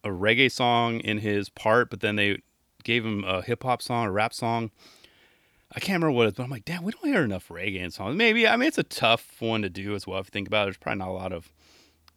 a reggae song in his part, but then they gave him a hip hop song, a rap song. I can't remember what it is, but I'm like, damn, we don't hear enough reggae and songs. Maybe I mean it's a tough one to do as well if you think about it. There's probably not a lot of